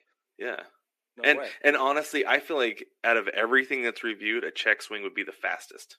Yeah. No and way. and honestly, I feel like out of everything that's reviewed, a check swing would be the fastest.